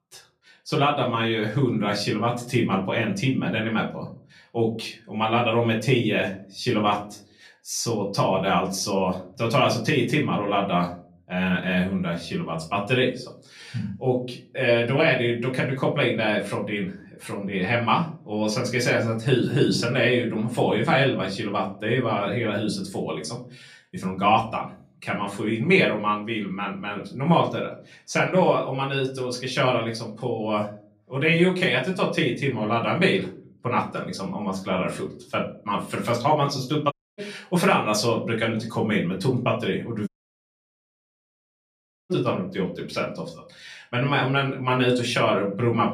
så laddar man ju 100 kilowattimmar på en timme. Den är med på. Och om man laddar dem med 10 kilowatt så tar det alltså, det tar alltså 10 timmar att ladda. 100 kW batteri. Så. Mm. Och eh, då, är det ju, då kan du koppla in det här från din från det hemma. Och Sen ska jag säga så att husen det är ju, de får ju ungefär 11 kW. Det är ju vad hela huset får. Liksom, ifrån gatan. Kan man få in mer om man vill men, men normalt är det. Sen då om man är ute och ska köra liksom, på och det är ju okej okay att det tar 10 timmar att ladda en bil på natten. Liksom, om man ska ladda det fullt. För, att man, för det första har man inte så stort batteri. Och för det andra så brukar du inte komma in med tomt batteri. Och du, fullt utan upp till 80 ofta. Men om man, om man är ute och kör bromar